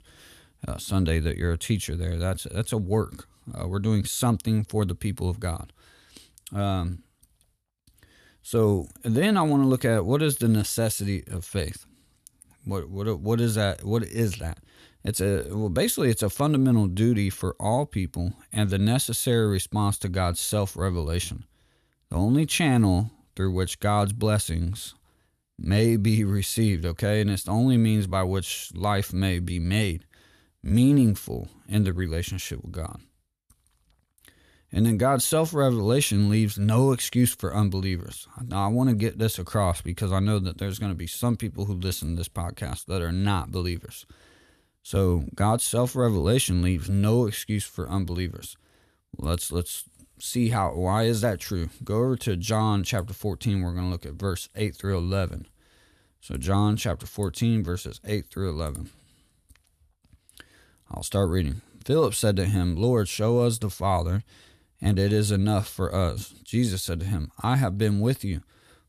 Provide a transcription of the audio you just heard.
Uh, Sunday that you are a teacher there. That's that's a work. Uh, we're doing something for the people of God. Um, so then I want to look at what is the necessity of faith? What, what what is that? What is that? It's a well, basically, it's a fundamental duty for all people, and the necessary response to God's self-revelation. The only channel through which God's blessings may be received. Okay, and it's the only means by which life may be made meaningful in the relationship with God. And then God's self-revelation leaves no excuse for unbelievers. Now I want to get this across because I know that there's going to be some people who listen to this podcast that are not believers. So, God's self-revelation leaves no excuse for unbelievers. Let's let's see how why is that true? Go over to John chapter 14, we're going to look at verse 8 through 11. So, John chapter 14 verses 8 through 11. I'll start reading. Philip said to him, "Lord, show us the Father, and it is enough for us." Jesus said to him, "I have been with you